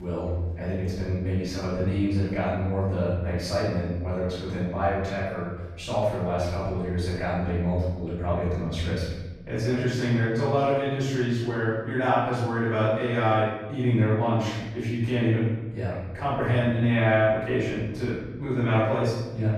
will. I think it's been maybe some of the names that have gotten more of the excitement, whether it's within biotech or software. The last couple of years, have gotten the big multiples. They're probably at the most risk. It's interesting. Right. There's a lot of industries where you're not as worried about AI eating their lunch if you can't even yeah. comprehend an AI application to move them out of place.